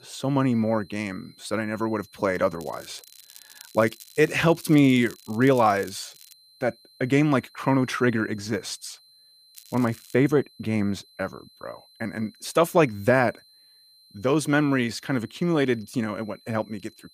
so many more games that I never would have played otherwise. Like it helped me realize that a game like Chrono Trigger exists, one of my favorite games ever, bro. and and stuff like that, those memories kind of accumulated, you know it what helped me get